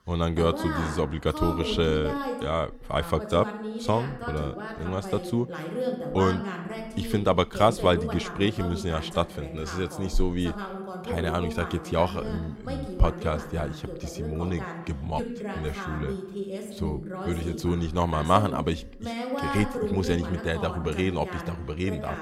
und dann gehört so dieses obligatorische ja, I fucked up. Song oder irgendwas dazu und ich finde aber krass, weil die Gespräche müssen ja stattfinden. Das ist jetzt nicht so wie keine Ahnung. Ich sag jetzt ja auch im, im Podcast: Ja, ich habe die Simone gemobbt in der Schule. So würde ich jetzt so nicht noch mal machen, aber ich gerät, ich, ich muss ja nicht mit der darüber reden, ob ich darüber reden darf.